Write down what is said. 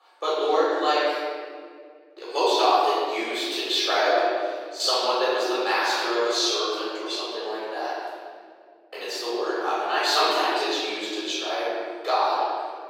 but Lord like most often used to describe someone that was the master of a servant or something like that. And it's the word Adonai. Sometimes it's used to describe God,